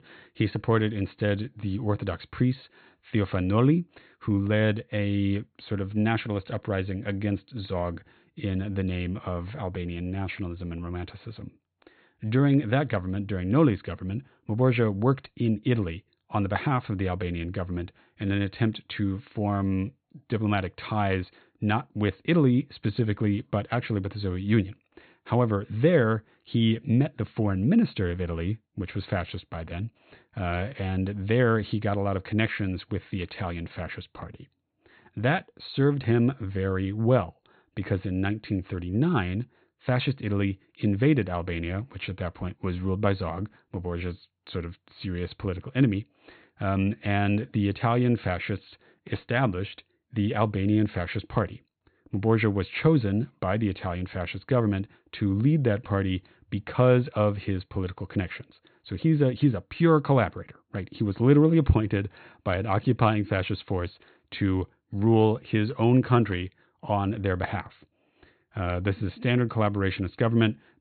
he supported instead the orthodox priest, Theofa Noli, who led a sort of nationalist uprising against zog in the name of albanian nationalism and romanticism. during that government, during noli's government, moborgja worked in italy on the behalf of the albanian government in an attempt to form diplomatic ties not with italy specifically but actually with the soviet union however there he met the foreign minister of italy which was fascist by then uh, and there he got a lot of connections with the italian fascist party that served him very well because in 1939 fascist italy invaded albania which at that point was ruled by zog borgia's sort of serious political enemy um, and the italian fascists established the Albanian Fascist Party. Mborja was chosen by the Italian fascist government to lead that party because of his political connections. So he's a he's a pure collaborator, right? He was literally appointed by an occupying fascist force to rule his own country on their behalf. Uh, this is a standard collaborationist government